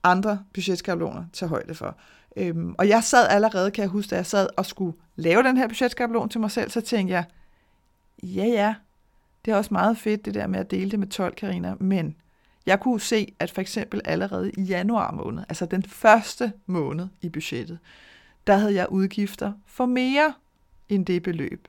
andre budgetskabeloner til højde for. Øhm, og jeg sad allerede, kan jeg huske, da jeg sad og skulle lave den her budgetskabelon til mig selv, så tænkte jeg, ja yeah, ja, yeah, det er også meget fedt, det der med at dele det med 12 Karina, men jeg kunne se, at for eksempel allerede i januar måned, altså den første måned i budgettet, der havde jeg udgifter for mere end det beløb,